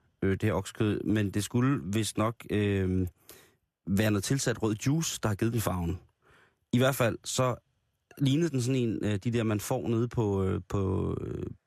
øh, det her okskød, men det skulle vist nok øh, være noget tilsat rød juice, der har givet den farven. I hvert fald, så lignede den sådan en... Øh, de der, man får nede på, øh, på, øh,